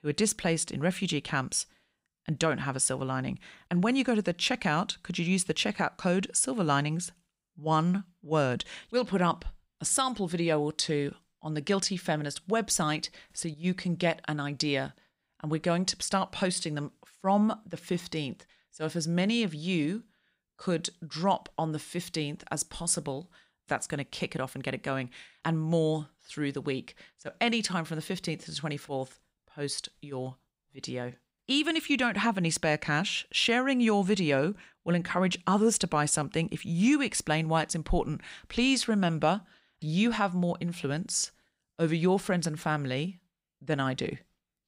are displaced in refugee camps and don't have a silver lining. and when you go to the checkout, could you use the checkout code silver linings one word? we'll put up a sample video or two on the guilty feminist website so you can get an idea. and we're going to start posting them from the 15th. So, if as many of you could drop on the 15th as possible, that's going to kick it off and get it going and more through the week. So, anytime from the 15th to the 24th, post your video. Even if you don't have any spare cash, sharing your video will encourage others to buy something. If you explain why it's important, please remember you have more influence over your friends and family than I do.